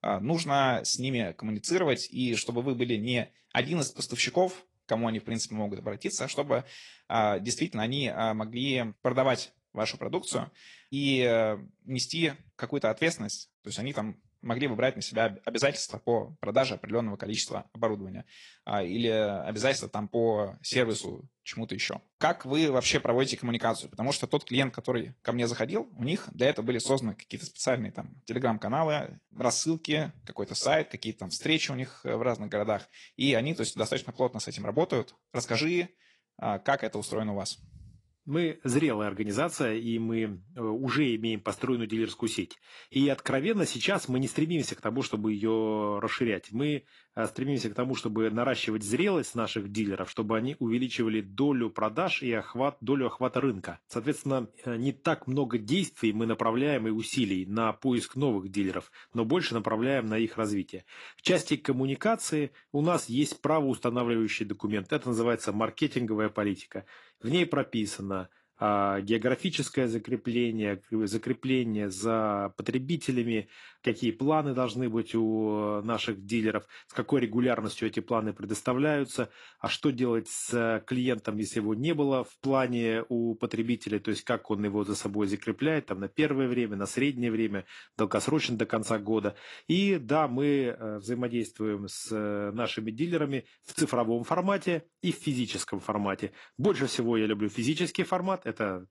нужно с ними коммуницировать, и чтобы вы были не один из поставщиков, к кому они в принципе могут обратиться, чтобы действительно они могли продавать вашу продукцию и нести какую-то ответственность. То есть они там могли выбрать на себя обязательства по продаже определенного количества оборудования или обязательства там по сервису чему-то еще. Как вы вообще проводите коммуникацию? Потому что тот клиент, который ко мне заходил, у них до этого были созданы какие-то специальные там телеграм-каналы, рассылки, какой-то сайт, какие-то там встречи у них в разных городах. И они то есть достаточно плотно с этим работают. Расскажи, как это устроено у вас. Мы зрелая организация, и мы уже имеем построенную дилерскую сеть. И откровенно сейчас мы не стремимся к тому, чтобы ее расширять. Мы стремимся к тому, чтобы наращивать зрелость наших дилеров, чтобы они увеличивали долю продаж и охват, долю охвата рынка. Соответственно, не так много действий мы направляем и усилий на поиск новых дилеров, но больше направляем на их развитие. В части коммуникации у нас есть правоустанавливающий документ. Это называется маркетинговая политика. В ней прописано you uh-huh. географическое закрепление, закрепление за потребителями, какие планы должны быть у наших дилеров, с какой регулярностью эти планы предоставляются, а что делать с клиентом, если его не было в плане у потребителя, то есть как он его за собой закрепляет, там на первое время, на среднее время, долгосрочно до конца года. И да, мы взаимодействуем с нашими дилерами в цифровом формате и в физическом формате. Больше всего я люблю физический формат. Это